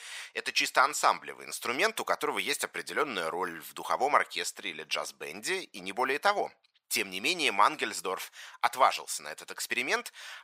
это чисто ансамблевый инструмент, у которого есть определенная роль в духовом оркестре или джаз-бенде, и не более того. Тем не менее, Мангельсдорф отважился на этот эксперимент,